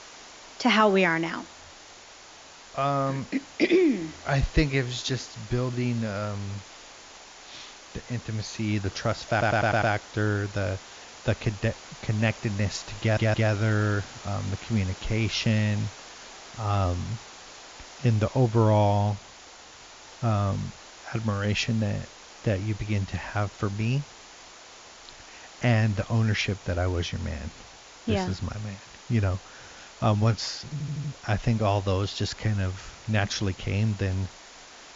to how we are now. Um, I think it was just building um, the intimacy, the trust factor, the the con- connectedness together, um, the communication. Um in the overall um admiration that that you begin to have for me and the ownership that I was your man. This yeah. is my man, you know. Um once I think all those just kind of naturally came, then